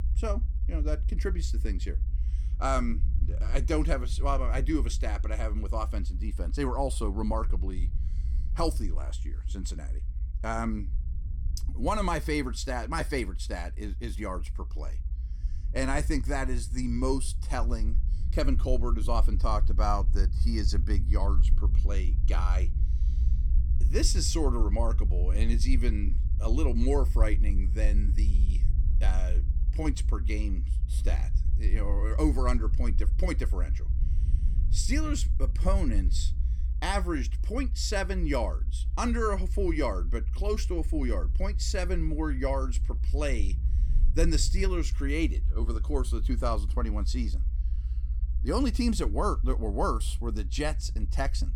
So, you know, that contributes to things here. Um, I don't have a well, I do have a stat, but I have them with offense and defense. They were also remarkably healthy last year, Cincinnati. Um, one of my favorite stat, my favorite stat is is yards per play. And I think that is the most telling. Kevin Colbert has often talked about that he is a big yards per play guy. This is sort of remarkable, and it's even a little more frightening than the uh points per game stat or you know, over under point dif- point differential Steelers opponents averaged 0.7 yards under a full yard but close to a full yard 0.7 more yards per play than the Steelers created over the course of the 2021 season the only teams that were that were worse were the Jets and